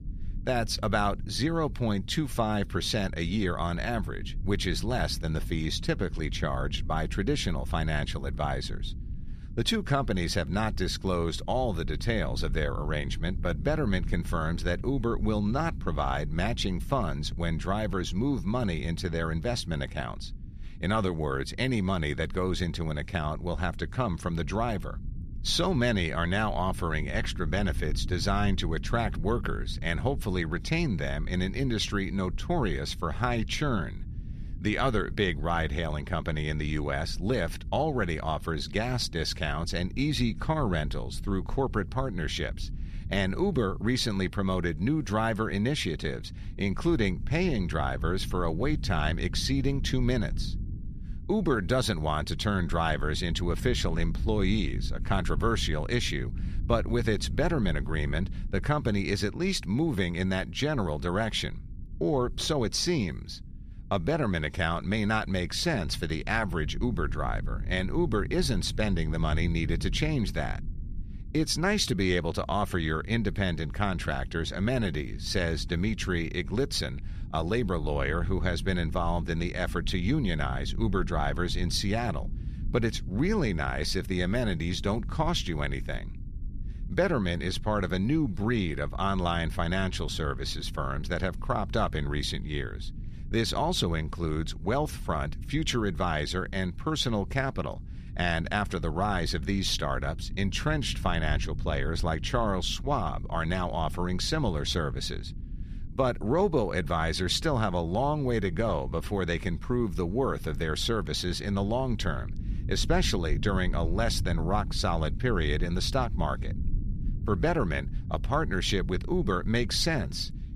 That's about 0.25% a year on average, which is less than the fees typically charged by traditional financial advisors. The two companies have not disclosed all the details of their arrangement, but Betterment confirms that Uber will not provide matching funds when drivers move money into their investment accounts. In other words, any money that goes into an account will have to come from the driver. So many are now offering extra benefits designed to attract workers and hopefully retain them in an industry notorious for high churn the other big ride-hailing company in the us lyft already offers gas discounts and easy car rentals through corporate partnerships and uber recently promoted new driver initiatives including paying drivers for a wait time exceeding two minutes. uber doesn't want to turn drivers into official employees a controversial issue but with its betterment agreement the company is at least moving in that general direction or so it seems. A Betterment account may not make sense for the average Uber driver, and Uber isn't spending the money needed to change that. It's nice to be able to offer your independent contractors amenities, says Dimitri Iglitsin, a labor lawyer who has been involved in the effort to unionize Uber drivers in Seattle, but it's really nice if the amenities don't cost you anything. Betterment is part of a new breed of online financial services firms that have cropped up in recent years. This also includes Wealth Front, Future Advisor, and Personal Capital. And after the rise of these startups, entrenched financial players like Charles Schwab are now offering similar services. But robo advisors still have a long way to go before they can prove the worth of their services in the long term, especially during a less than rock solid period in the stock market. For Betterment, a partnership with Uber makes sense.